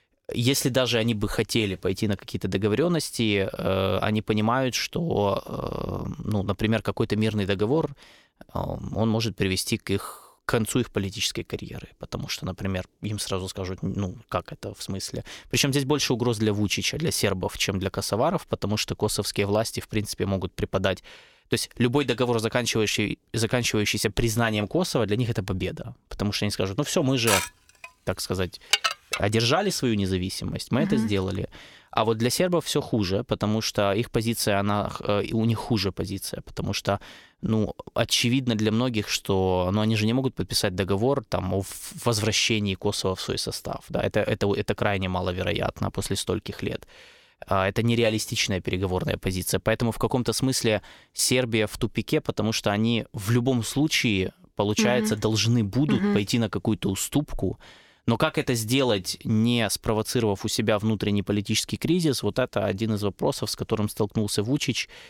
если даже они бы хотели пойти на какие-то договоренности, э, они понимают, что, э, ну, например, какой-то мирный договор, э, он может привести к их... К концу их политической карьеры, потому что, например, им сразу скажут, ну, как это в смысле. Причем здесь больше угроз для Вучича, для Сербов, чем для Косоваров, потому что косовские власти, в принципе, могут преподать. То есть любой договор, заканчивающий, заканчивающийся признанием Косова, для них это победа, потому что они скажут, ну все, мы же, так сказать одержали свою независимость, мы угу. это сделали, а вот для сербов все хуже, потому что их позиция, она у них хуже позиция, потому что, ну, очевидно для многих, что, ну, они же не могут подписать договор там, о возвращении Косово в свой состав, да, это это это крайне маловероятно после стольких лет, это нереалистичная переговорная позиция, поэтому в каком-то смысле Сербия в тупике, потому что они в любом случае получается угу. должны будут угу. пойти на какую-то уступку. Но как это сделать, не спровоцировав у себя внутренний политический кризис? Вот это один из вопросов, с которым столкнулся Вучич,